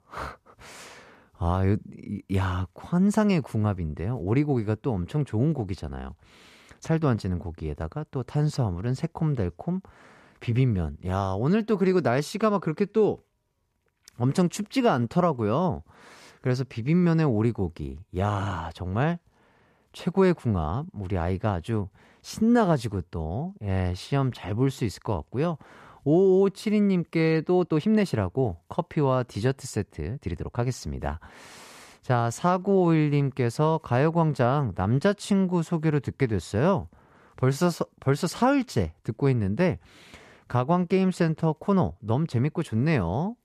아, 야, 환상의 궁합인데요. 오리고기가 또 엄청 좋은 고기잖아요. 살도 안 찌는 고기에다가 또 탄수화물은 새콤달콤 비빔면. 야, 오늘 또 그리고 날씨가 막 그렇게 또 엄청 춥지가 않더라고요. 그래서 비빔면에 오리고기. 야, 정말 최고의 궁합. 우리 아이가 아주 신나 가지고 또 예, 시험 잘볼수 있을 것 같고요. 5572님께도 또 힘내시라고 커피와 디저트 세트 드리도록 하겠습니다. 자, 4951님께서 가요광장 남자친구 소개로 듣게 됐어요. 벌써, 서, 벌써 4일째 듣고 있는데, 가광게임센터 코너, 너무 재밌고 좋네요.